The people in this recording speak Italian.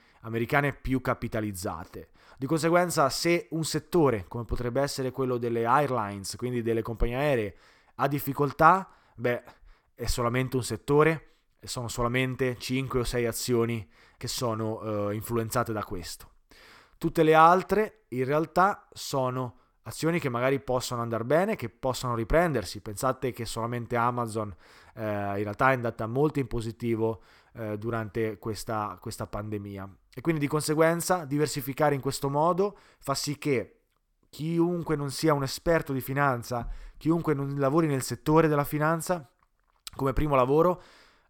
americane più capitalizzate. Di conseguenza, se un settore, come potrebbe essere quello delle airlines, quindi delle compagnie aeree, ha difficoltà, beh, è solamente un settore e sono solamente 5 o 6 azioni che sono eh, influenzate da questo. Tutte le altre in realtà sono azioni che magari possono andare bene, che possono riprendersi, pensate che solamente Amazon eh, in realtà è andata molto in positivo eh, durante questa, questa pandemia e quindi di conseguenza diversificare in questo modo fa sì che chiunque non sia un esperto di finanza, chiunque non lavori nel settore della finanza come primo lavoro